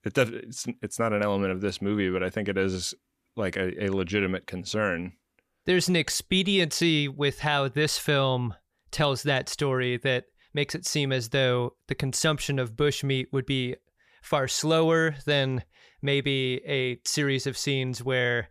it def- it's it's not an element of this movie, but I think it is like a, a legitimate concern. There's an expediency with how this film tells that story that makes it seem as though the consumption of bushmeat would be far slower than maybe a series of scenes where